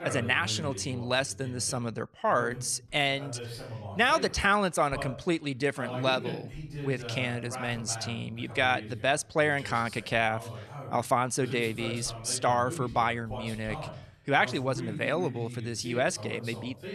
as a national team less than the sum of their parts and now the talent's on a completely different level with Canada's men's team. You've got the best player in CONCACAF, Alfonso Davies, star for Bayern Munich. Who actually wasn't available for this US game. They beat